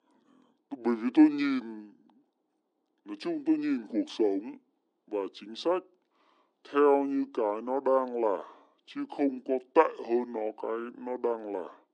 bởi vì tôi nhìn nói chung tôi nhìn cuộc sống và chính sách theo như cái nó đang là chứ không có tệ hơn nó cái nó đang là